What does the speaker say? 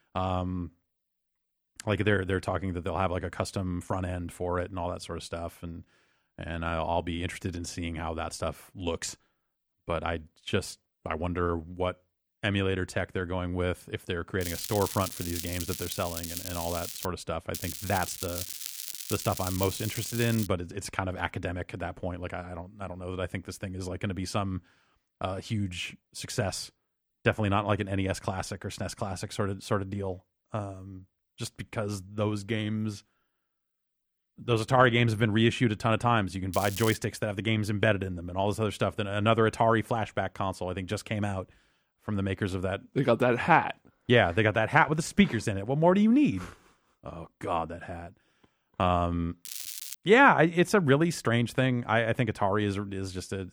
Um, like they're they're talking that they'll have like a custom front end for it and all that sort of stuff, and and I'll be interested in seeing how that stuff looks. But I just. I wonder what emulator tech they're going with if they're creating a storefront for these games that they're selling and, and all that sort of stuff. I think that's the the stuff I'm most interested in, but it's kind of academic at that point. Like I don't I don't know that I think this thing is like going to be some uh, huge success. Definitely not like an NES Classic or SNES Classic sort of sort of deal. Um, just because those games. Those Atari games have been reissued a ton of times. You can buy joysticks that have the games embedded in them and all this other stuff. Then another Atari flashback console, I think just came out from the makers of that they got that hat. Yeah, they got that hat with the speakers in it. What more do you need? Oh God, that hat. Um, yeah, I, it's a really strange thing. I, I think Atari is, is just a